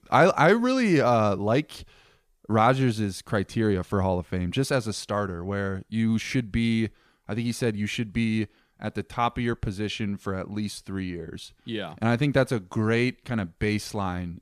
I I really uh like Rogers' criteria for Hall of Fame. Just as a starter, where you should be, I think he said you should be at the top of your position for at least three years. Yeah. And I think that's a great kind of baseline.